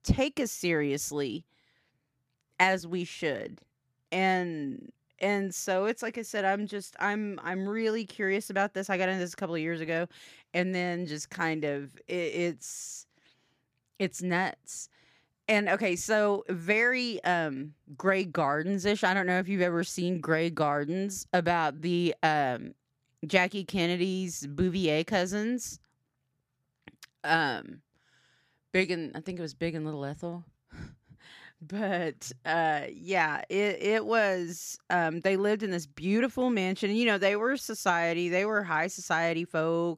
take as seriously as we should and and so it's like i said i'm just i'm i'm really curious about this i got into this a couple of years ago and then just kind of it, it's it's nuts and okay so very um gray gardens ish i don't know if you've ever seen gray gardens about the um Jackie Kennedy's Bouvier cousins um Big and I think it was Big and Little Ethel but uh yeah it it was um they lived in this beautiful mansion you know they were society they were high society